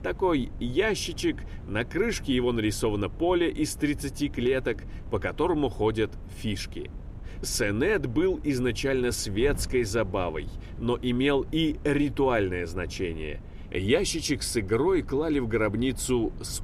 Такой ящичек, на крышке его нарисовано поле из 30 клеток, по которому ходят фишки. Сенет был изначально светской забавой, но имел и ритуальное значение. Ящичек с игрой клали в гробницу с